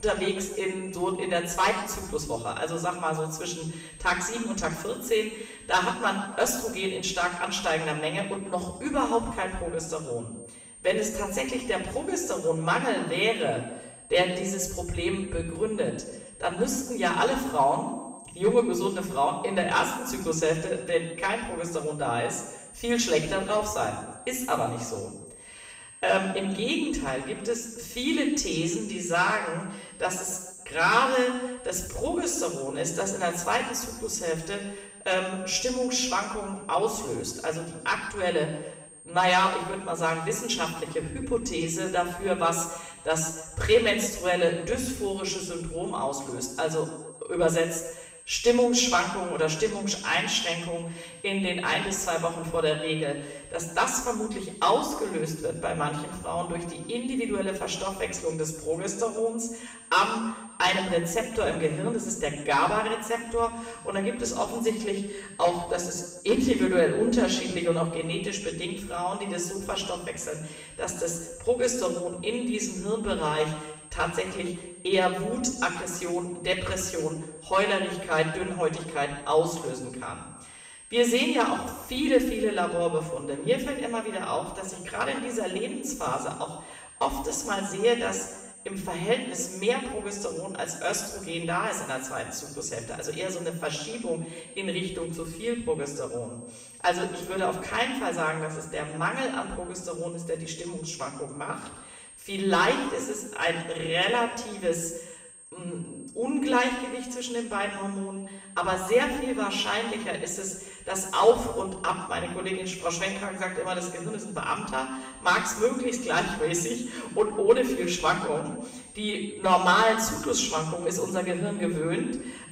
in, so in der zweiten Zykluswoche, also sag mal so zwischen Tag 7 und Tag 14, da hat man Östrogen in stark ansteigender Menge und noch überhaupt kein Progesteron. Wenn es tatsächlich der Progesteronmangel wäre, der dieses Problem begründet, dann müssten ja alle Frauen, junge, gesunde Frauen, in der ersten Zyklushälfte, wenn kein Progesteron da ist, viel schlechter drauf sein. Ist aber nicht so. Ähm, Im Gegenteil gibt es viele Thesen, die sagen, dass es gerade das Progesteron ist, das in der zweiten Zyklushälfte ähm, Stimmungsschwankungen auslöst. also die aktuelle naja ich würde mal sagen wissenschaftliche Hypothese dafür was das prämenstruelle dysphorische Syndrom auslöst also, Übersetzt Stimmungsschwankungen oder Stimmungseinschränkungen in den ein bis zwei Wochen vor der Regel, dass das vermutlich ausgelöst wird bei manchen Frauen durch die individuelle Verstoffwechselung des Progesterons am einem Rezeptor im Gehirn, das ist der GABA-Rezeptor. Und da gibt es offensichtlich auch, das ist individuell unterschiedlich und auch genetisch bedingt, Frauen, die das so wechseln dass das Progesteron in diesem Hirnbereich tatsächlich eher Wut, Aggression, Depression, Heulerigkeit, Dünnhäutigkeit auslösen kann. Wir sehen ja auch viele, viele Laborbefunde. Mir fällt immer wieder auf, dass ich gerade in dieser Lebensphase auch oftes Mal sehe, dass im Verhältnis mehr Progesteron als Östrogen da ist in der zweiten Zyklushälfte. Also eher so eine Verschiebung in Richtung zu viel Progesteron. Also ich würde auf keinen Fall sagen, dass es der Mangel an Progesteron ist, der die Stimmungsschwankung macht. Vielleicht ist es ein relatives ein Ungleichgewicht zwischen den beiden Hormonen, aber sehr viel wahrscheinlicher ist es, dass auf und ab, meine Kollegin Frau Schwenkhagen sagt immer, das Gehirn ist ein Beamter, mag es möglichst gleichmäßig und ohne viel Schwankungen. Die normalen Zyklusschwankungen ist unser Gehirn gewöhnt,